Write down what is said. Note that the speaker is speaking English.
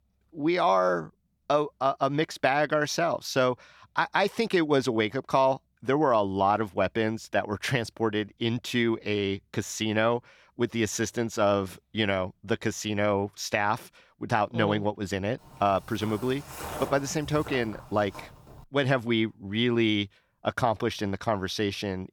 we are. A, a mixed bag ourselves so I, I think it was a wake-up call there were a lot of weapons that were transported into a casino with the assistance of you know the casino staff without mm-hmm. knowing what was in it uh presumably but by the same token like what have we really Accomplished in the conversation